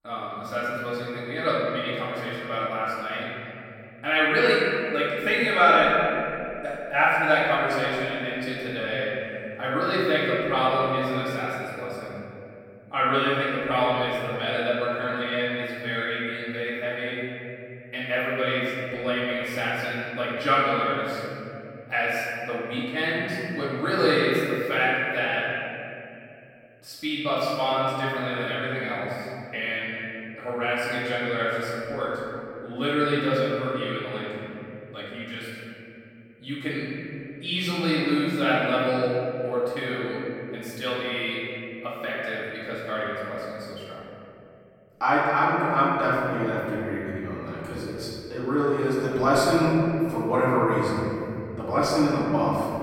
um assassin's blessing thing we had a mini conversation about it last night and i really like thinking about it after that conversation and into today, I really think the problem isn't Assassin's Blessing. I really think the problem is the meta that we're currently in is very invade heavy, and everybody's blaming assassin, like junglers, as the weak end, when really it's the fact that speed buff spawns differently than everything else, and harassing a jungler as a support literally doesn't hurt you in the late game. Like, you just you can easily lose that level or two and still be effective because guardian's blessing is so strong i i'm i'm definitely gonna have to agree with you on that because it's it really is the blessing for whatever reason the blessing and the buff